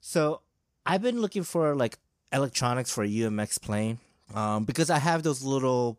So I've been looking for like. Electronics for a UMX plane um, because I have those little